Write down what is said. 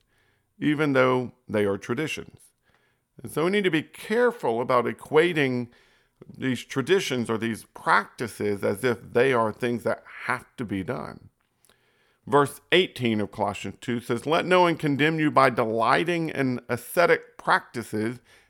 even though they are traditions and so we need to be careful about equating these traditions or these practices, as if they are things that have to be done. Verse 18 of Colossians 2 says, Let no one condemn you by delighting in ascetic practices